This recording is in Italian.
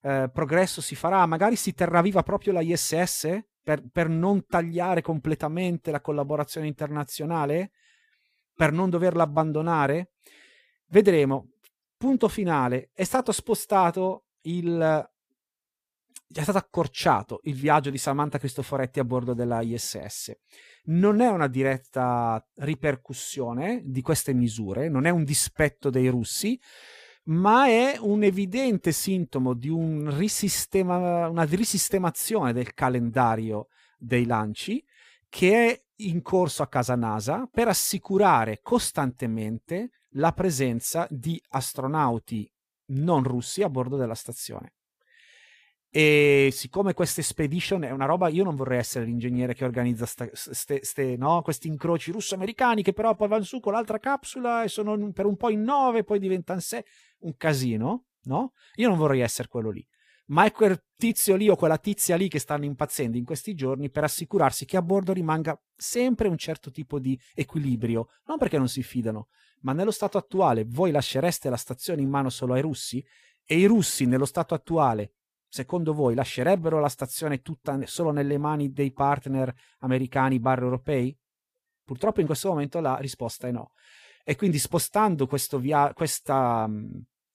progresso si farà. Magari si terrà viva proprio la ISS per, per non tagliare completamente la collaborazione internazionale, per non doverla abbandonare. Vedremo. Punto finale. È stato spostato il. È stato accorciato il viaggio di Samantha Cristoforetti a bordo della ISS. Non è una diretta ripercussione di queste misure, non è un dispetto dei russi, ma è un evidente sintomo di un risistema, una risistemazione del calendario dei lanci che è in corso a casa NASA per assicurare costantemente la presenza di astronauti non russi a bordo della stazione e siccome questa expedition è una roba io non vorrei essere l'ingegnere che organizza ste, ste, ste, no? questi incroci russo-americani che però poi vanno su con l'altra capsula e sono per un po' in nove poi diventano un casino no? io non vorrei essere quello lì ma è quel tizio lì o quella tizia lì che stanno impazzendo in questi giorni per assicurarsi che a bordo rimanga sempre un certo tipo di equilibrio non perché non si fidano ma nello stato attuale voi lascereste la stazione in mano solo ai russi e i russi nello stato attuale secondo voi lascerebbero la stazione tutta solo nelle mani dei partner americani bar europei? Purtroppo in questo momento la risposta è no. E quindi spostando via, questa